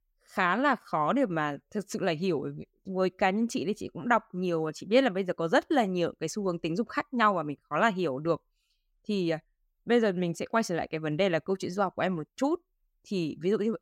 khá là khó để mà thực sự là hiểu với cá nhân chị thì chị cũng đọc nhiều và chị biết là bây giờ có rất là nhiều cái xu hướng tính dục khác nhau và mình khó là hiểu được thì bây giờ mình sẽ quay trở lại cái vấn đề là câu chuyện du học của em một chút thì ví dụ như